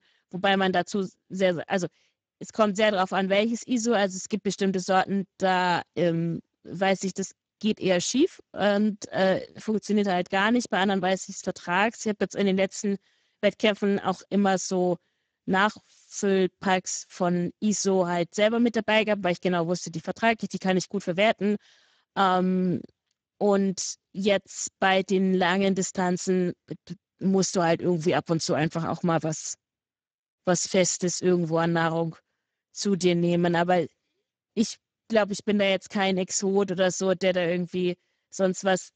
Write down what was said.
wobei man dazu sehr, also es kommt sehr darauf an, welches Iso, also es gibt bestimmte Sorten, da ähm, weiß ich, das geht eher schief und äh, funktioniert halt gar nicht, bei anderen weiß ich es vertrags. Ich habe jetzt in den letzten Wettkämpfen auch immer so nachgefragt, Füllparks von ISO halt selber mit dabei gehabt, weil ich genau wusste, die vertrage ich, die kann ich gut verwerten. Ähm, und jetzt bei den langen Distanzen musst du halt irgendwie ab und zu einfach auch mal was, was Festes irgendwo an Nahrung zu dir nehmen. Aber ich glaube, ich bin da jetzt kein Exot oder so, der da irgendwie. Sonst was